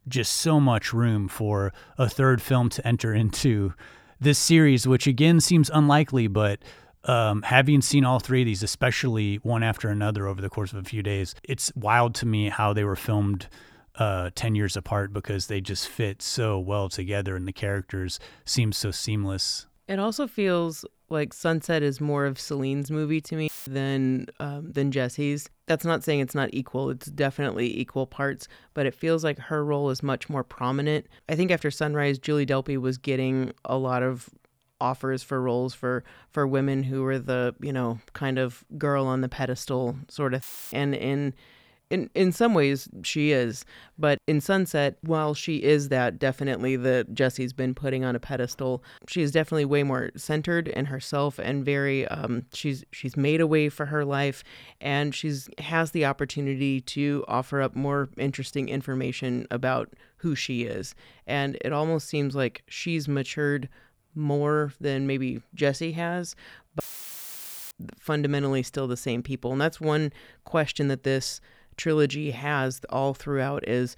just so much room for a third film to enter into this series, which again seems unlikely. But um, having seen all three of these, especially one after another over the course of a few days, it's wild to me how they were filmed uh, 10 years apart because they just fit so well together and the characters seem so seamless. It also feels like sunset is more of Celine's movie to me than um, than Jesse's. That's not saying it's not equal. It's definitely equal parts, but it feels like her role is much more prominent. I think after sunrise, Julie Delpy was getting a lot of offers for roles for for women who were the you know kind of girl on the pedestal sort of and in in, in some ways she is, but in Sunset, while she is that, definitely that Jesse's been putting on a pedestal. She is definitely way more centered in herself and very. Um, she's she's made a way for her life, and she's has the opportunity to offer up more interesting information about who she is. And it almost seems like she's matured more than maybe Jesse has, but fundamentally still the same people. And that's one question that this. Trilogy has all throughout is,